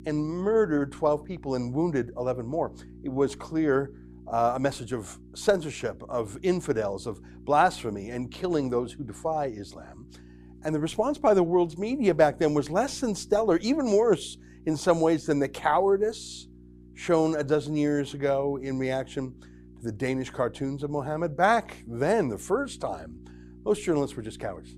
and murdered 12 people and wounded 11 more. It was clear. Uh, a message of censorship, of infidels, of blasphemy, and killing those who defy Islam. And the response by the world's media back then was less than stellar, even worse in some ways than the cowardice shown a dozen years ago in reaction to the Danish cartoons of Mohammed. Back then, the first time, most journalists were just cowards.